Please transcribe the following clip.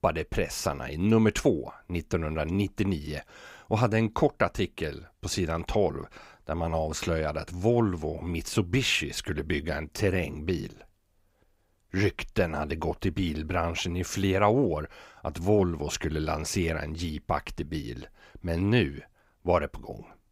pressarna i nummer 2 1999 och hade en kort artikel på sidan 12 där man avslöjade att Volvo Mitsubishi skulle bygga en terrängbil. Rykten hade gått i bilbranschen i flera år att Volvo skulle lansera en jeepaktig bil. Men nu var det på gång.